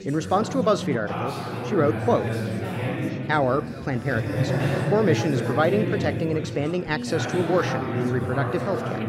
in response to a buzzfeed article she wrote quote our planned parenthood's core mission is providing protecting and expanding access to abortion and reproductive health care